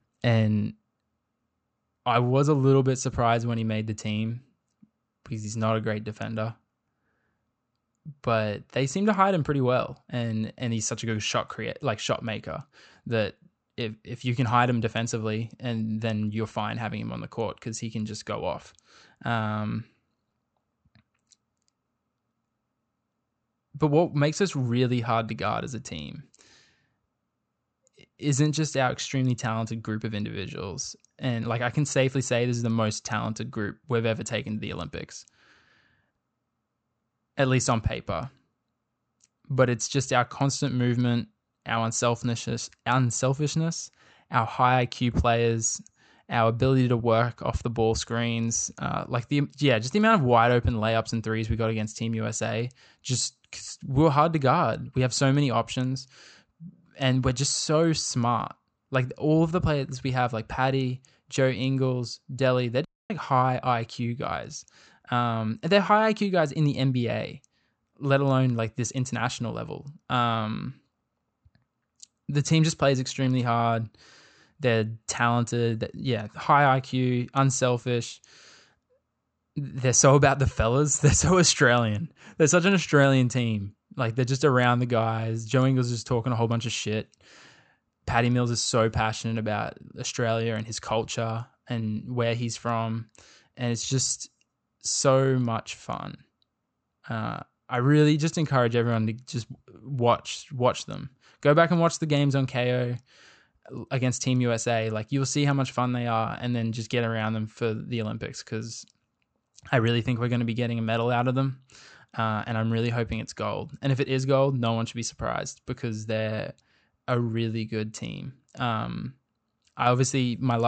and I was a little bit surprised when he made the team because he's not a great defender. But they seem to hide him pretty well, and, and he's such a good shot create, like shot maker that. If, if you can hide him defensively, and then you're fine having him on the court because he can just go off. Um, but what makes us really hard to guard as a team isn't just our extremely talented group of individuals. And like I can safely say, this is the most talented group we've ever taken to the Olympics, at least on paper. But it's just our constant movement our unselfishness, unselfishness our high iq players our ability to work off the ball screens uh, like the yeah just the amount of wide open layups and threes we got against team usa just we're hard to guard we have so many options and we're just so smart like all of the players we have like patty joe ingles delhi they're like high iq guys um they're high iq guys in the nba let alone like this international level um the team just plays extremely hard. They're talented. Yeah, high IQ, unselfish. They're so about the fellas. They're so Australian. They're such an Australian team. Like they're just around the guys. Joe Ingles is just talking a whole bunch of shit. Patty Mills is so passionate about Australia and his culture and where he's from. And it's just so much fun. Uh I really just encourage everyone to just watch, watch them. Go back and watch the games on KO against Team USA. Like you'll see how much fun they are, and then just get around them for the Olympics because I really think we're going to be getting a medal out of them, uh, and I'm really hoping it's gold. And if it is gold, no one should be surprised because they're a really good team. Um, I obviously my